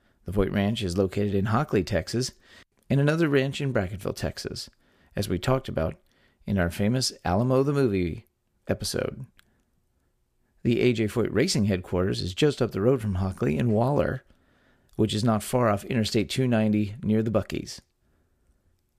The Foyt Ranch is located in Hockley, Texas, and another ranch in Brackettville, Texas, as we talked about in our famous Alamo the Movie episode. The A.J. Foyt Racing Headquarters is just up the road from Hockley in Waller, which is not far off Interstate 290 near the Buckies.